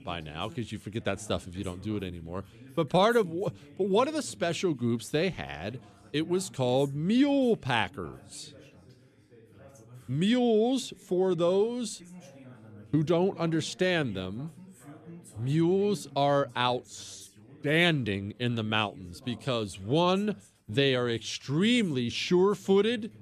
by now, because you forget that stuff if you don't do it anymore. But part of what one of the special groups they had, it was called mule packers. Mules, for those who don't understand them, mules are outstanding. Standing in the mountains because one, they are extremely sure footed.